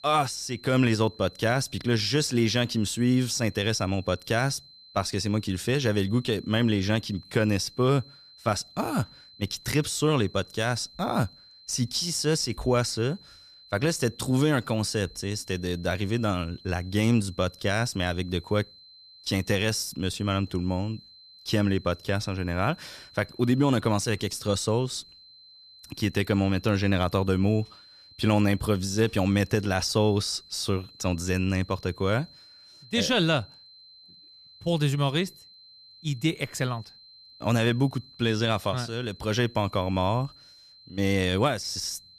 Ah, c'est comme les autres podcasts. Puis que là, juste les gens qui me suivent s'intéressent à mon podcast parce que c'est moi qui le fais. J'avais le goût que même les gens qui me connaissent pas fassent Ah, mais qui trippent sur les podcasts. Ah, c'est qui ça, c'est quoi ça? Fait que là, c'était de trouver un concept. Tu sais. C'était de, d'arriver dans la game du podcast, mais avec de quoi qui intéresse monsieur et madame tout le monde. Qui aiment les podcasts en général. Au début, on a commencé avec Extra Sauce, qui était comme on mettait un générateur de mots, puis on improvisait, puis on mettait de la sauce sur. On disait n'importe quoi. Déjà euh, là, pour des humoristes, idée excellente. On avait beaucoup de plaisir à faire ouais. ça. Le projet n'est pas encore mort. Mais ouais,